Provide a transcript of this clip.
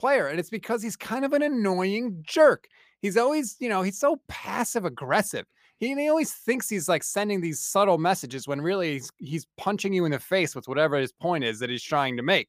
and it's because he's kind of an annoying jerk. He's always, you know, he's so passive aggressive, he, he always thinks he's like sending these subtle messages when really he's, he's punching you in the face with whatever his point is that he's trying to